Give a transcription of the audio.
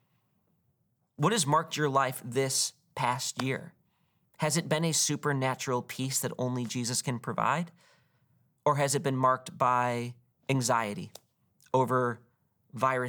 What has marked your life this past year? Has it been a supernatural peace that only Jesus can provide? Or has it been marked by anxiety? Over